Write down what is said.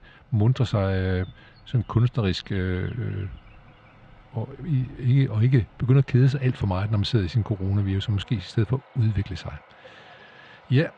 muntre sig sådan kunstnerisk og ikke begynde at kede sig alt for meget, når man sidder i sin coronavirus, og måske i stedet for at udvikle sig. Ja,